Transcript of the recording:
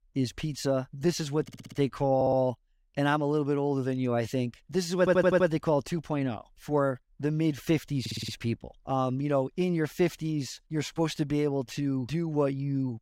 is pizza this is what they call and i'm a little bit older than you i think this is what they call 2.0 for the mid 50s people um, you know in your 50s you're supposed to be able to do what you